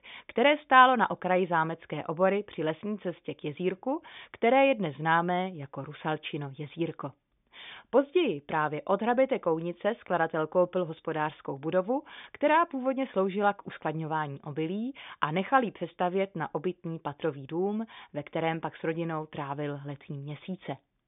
které stálo na okraji zámecké obory při lesní cestě k jezírku, které je dnes známé jako Rusalčino jezírko. Později právě od Hraběte Kounice skladatel koupil hospodářskou budovu, která původně sloužila k uskladňování obilí a nechal ji přestavět na obytný patrový dům, ve kterém pak s rodinou trávil letní měsíce.